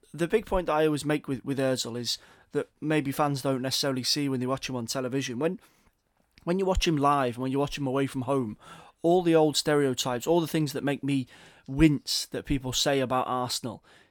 the big point that I always make with with Ozil is that maybe fans don't necessarily see when they watch him on television when. When you watch him live and when you watch him away from home, all the old stereotypes, all the things that make me wince that people say about Arsenal,